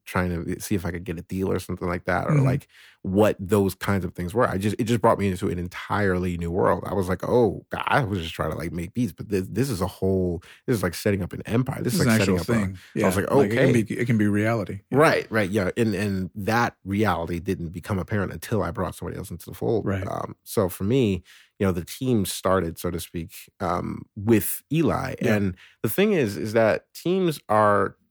trying to see if I could get a deal or something like that, or mm-hmm. like what those kinds of things were. I just, it just brought me into an entirely new world. I was like, oh, God, I was just trying to like make beats, but this, this is a whole, this is like setting up an empire. This it's is like an setting actual up thing. A, yeah. so I was like, okay, like it, can be, it can be reality. Yeah. Right, right. Yeah. And, and that reality didn't become apparent until I brought somebody else into the fold. Right. Um, so for me, you know, the team started, so to speak, um, with Eli. Yeah. And the thing is, is that teams are